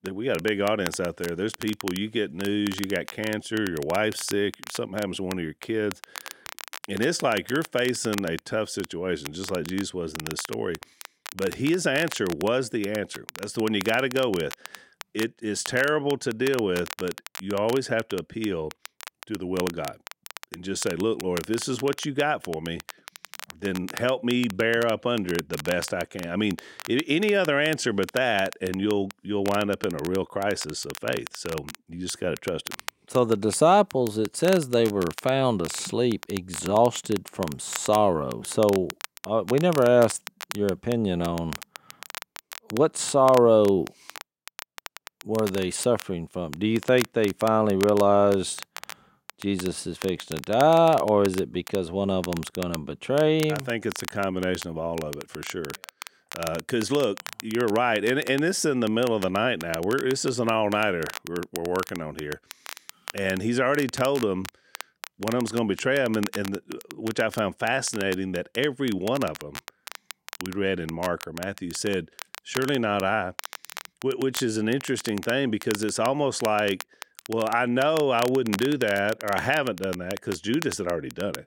a we got a big audience out there. There's people. You get news. You got cancer. Your wife's sick. Something happens to one of your kids and it's like you're facing a tough situation just like jesus was in this story but his answer was the answer that's the one you got to go with it is terrible to deal with but you always have to appeal to the will of god and just say look lord if this is what you got for me then help me bear up under it the best i can i mean any other answer but that and you'll you'll wind up in a real crisis of faith so you just got to trust him so the disciples, it says they were found asleep, exhausted from sorrow. So uh, we never asked your opinion on what sorrow were they suffering from. Do you think they finally realized Jesus is fixing to die, or is it because one of them's going to betray? Him? I think it's a combination of all of it for sure. Because uh, look, you're right, and and this is in the middle of the night now. We're this is an all nighter we're, we're working on here. And he's already told them one of them's going to betray him, and, and the, which I found fascinating that every one of them we read in Mark or Matthew said, "Surely not I," which is an interesting thing because it's almost like, "Well, I know I wouldn't do that, or I haven't done that," because Judas had already done it.